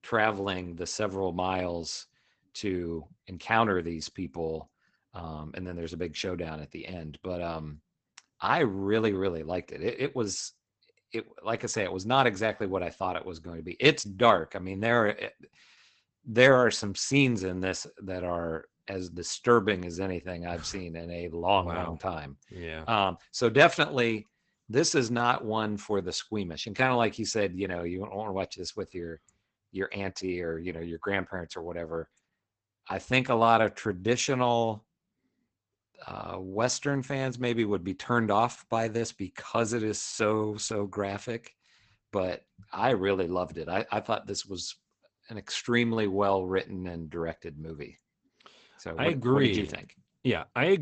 traveling the several miles to encounter these people, um, and then there's a big showdown at the end. But um, I really, really liked it. it. It was, it like I say, it was not exactly what I thought it was going to be. It's dark. I mean there are, there are some scenes in this that are as disturbing as anything I've seen in a long, wow. long time. Yeah. Um, so definitely this is not one for the squeamish and kind of like you said, you know, you not want to watch this with your, your auntie or, you know, your grandparents or whatever. I think a lot of traditional uh, Western fans maybe would be turned off by this because it is so, so graphic, but I really loved it. I, I thought this was an extremely well-written and directed movie. So what, I agree. do you think? Yeah, I